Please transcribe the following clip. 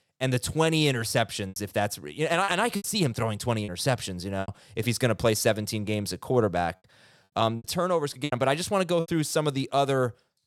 And the 20 interceptions, if that's, and I, and I could see him throwing 20 interceptions, you know, if he's going to play 17 games at quarterback. Um, the turnovers could get him, but I just want to go through some of the other